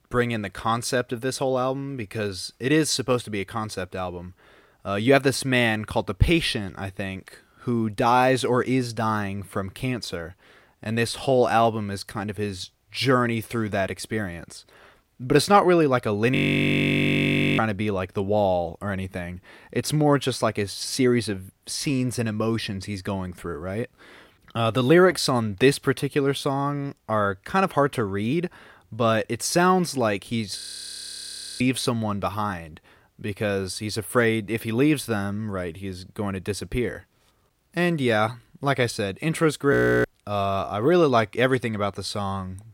bring in the concept of this whole album because it is supposed to be a concept album. Uh, you have this man called the patient, I think, who dies or is dying from cancer. And this whole album is kind of his journey through that experience. But it's not really like a linear trying to be like the wall or anything. It's more just like a series of scenes and emotions he's going through, right? Uh, the lyrics on this particular song are kind of hard to read, but it sounds like he's leave someone behind because he's afraid if he leaves them, right, he's going to disappear. And yeah, like I said, intro's great. Uh, I really like everything about the song,